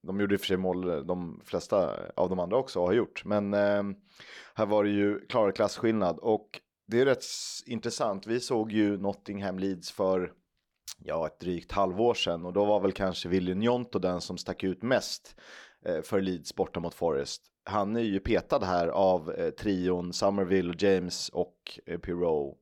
De gjorde i för sig mål de flesta av de andra också har gjort. Men eh, här var det ju klar Och det är rätt intressant. Vi såg ju Nottingham Leeds för ja, ett drygt halvår sedan. Och då var väl kanske William Jonto den som stack ut mest för Leeds borta mot Forest. Han är ju petad här av eh, trion Summerville, James och eh,